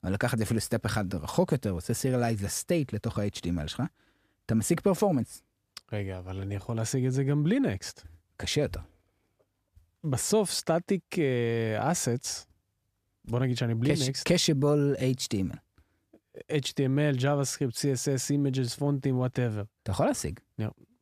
אבל ולקחת אפילו סטאפ אחד רחוק יותר, עושה סירלייז אסטייט לתוך ה-HTML שלך, אתה משיג פרפורמנס. רגע, אבל אני יכול להשיג את זה גם בלי נקסט. קשה יותר. בסוף סטטיק אסץ, בוא נגיד שאני בלי נקסט. קשאבל html. html, java script, css, images, fountים, whatever. אתה יכול להשיג.